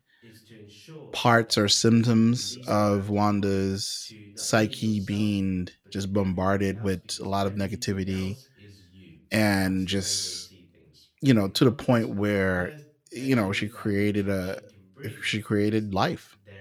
parts or symptoms of Wanda's psyche being just bombarded with a lot of negativity and just you know, to the point where you know, she created a she created life,